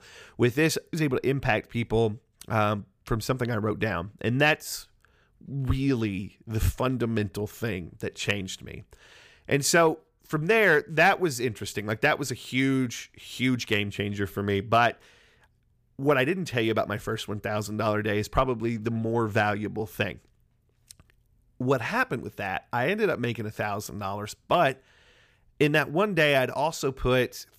With this, I was able to impact people um, from something I wrote down. And that's really the fundamental thing that changed me. And so from there, that was interesting. Like that was a huge, huge game changer for me. But what I didn't tell you about my first $1,000 day is probably the more valuable thing. What happened with that, I ended up making $1,000, but in that one day, I'd also put